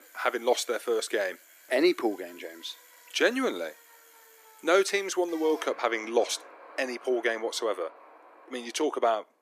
having lost their first game. Any pool game, James? Genuinely. No team's won the World Cup having lost any pool game whatsoever. I mean, you talk about